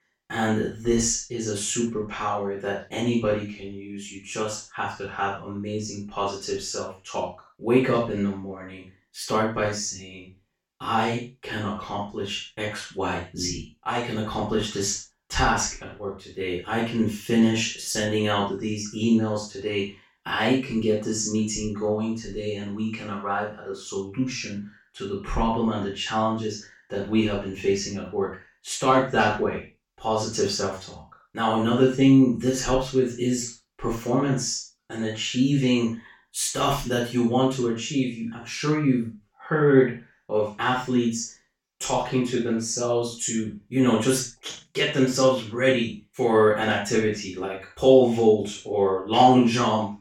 And this is a superpower that anybody can use. You just have to have amazing positive self talk. Wake up in the morning, start by saying, I can accomplish X, Y, Z. I can accomplish this task at work today. I can finish sending out these emails today i can get this meeting going today and we can arrive at a solution to the problem and the challenges that we have been facing at work start that way positive self-talk now another thing this helps with is performance and achieving stuff that you want to achieve you, i'm sure you've heard of athletes talking to themselves to you know just get themselves ready for an activity like pole vault or long jump